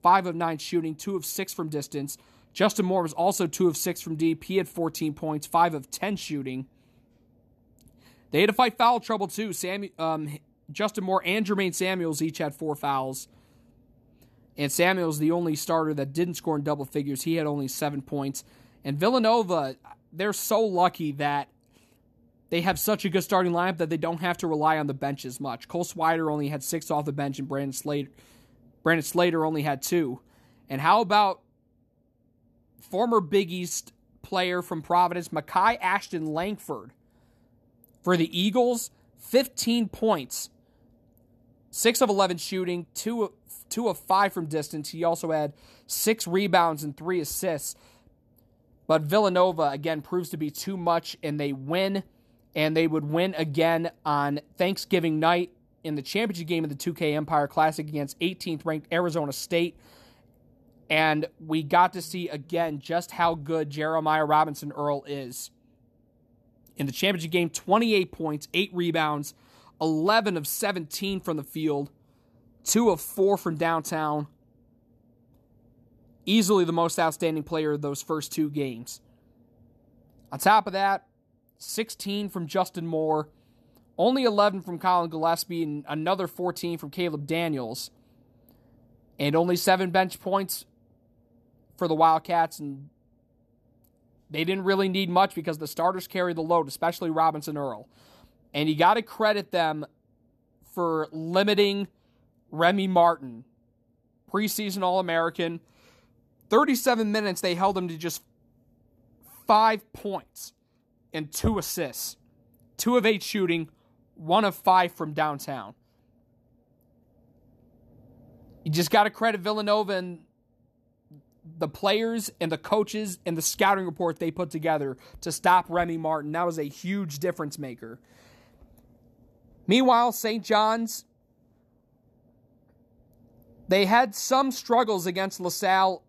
five of nine shooting, two of six from distance. Justin Moore was also two of six from deep. He had fourteen points, five of ten shooting. They had to fight foul trouble too. Sam. Um, Justin Moore and Jermaine Samuels each had four fouls. And Samuels, the only starter that didn't score in double figures. He had only seven points. And Villanova, they're so lucky that they have such a good starting lineup that they don't have to rely on the bench as much. Cole Swider only had six off the bench and Brandon Slater. Brandon Slater only had two. And how about former Big East player from Providence, Makai Ashton Langford, for the Eagles? 15 points. Six of eleven shooting, two, of, two of five from distance. He also had six rebounds and three assists. But Villanova again proves to be too much, and they win. And they would win again on Thanksgiving night in the championship game of the Two K Empire Classic against 18th ranked Arizona State. And we got to see again just how good Jeremiah Robinson Earl is in the championship game: 28 points, eight rebounds. 11 of 17 from the field, 2 of 4 from downtown. Easily the most outstanding player of those first two games. On top of that, 16 from Justin Moore, only 11 from Colin Gillespie, and another 14 from Caleb Daniels. And only 7 bench points for the Wildcats. And they didn't really need much because the starters carry the load, especially Robinson Earl. And you got to credit them for limiting Remy Martin, preseason All American. 37 minutes, they held him to just five points and two assists. Two of eight shooting, one of five from downtown. You just got to credit Villanova and the players and the coaches and the scouting report they put together to stop Remy Martin. That was a huge difference maker. Meanwhile, St. John's they had some struggles against LaSalle